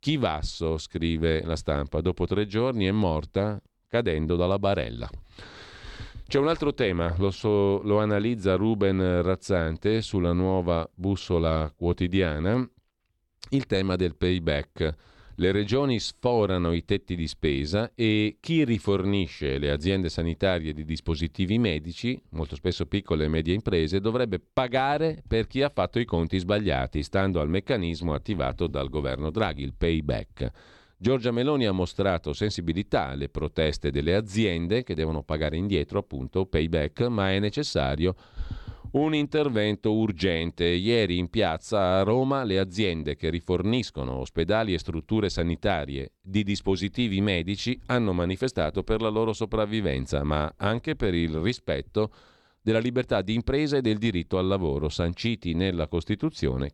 Chivasso, scrive la stampa, dopo tre giorni è morta cadendo dalla barella. C'è un altro tema, lo, so, lo analizza Ruben Razzante sulla nuova bussola quotidiana, il tema del payback. Le regioni sforano i tetti di spesa e chi rifornisce le aziende sanitarie di dispositivi medici, molto spesso piccole e medie imprese, dovrebbe pagare per chi ha fatto i conti sbagliati, stando al meccanismo attivato dal governo Draghi, il payback. Giorgia Meloni ha mostrato sensibilità alle proteste delle aziende che devono pagare indietro, appunto, payback, ma è necessario... Un intervento urgente. Ieri in piazza a Roma le aziende che riforniscono ospedali e strutture sanitarie di dispositivi medici hanno manifestato per la loro sopravvivenza, ma anche per il rispetto della libertà di impresa e del diritto al lavoro, sanciti nella Costituzione,